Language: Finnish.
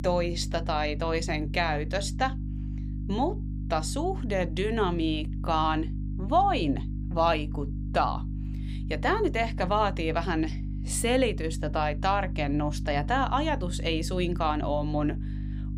toista tai toisen käytöstä, mutta suhde dynamiikkaan, Voin vaikuttaa. Ja tämä nyt ehkä vaatii vähän selitystä tai tarkennusta. ja Tämä ajatus ei suinkaan ole mun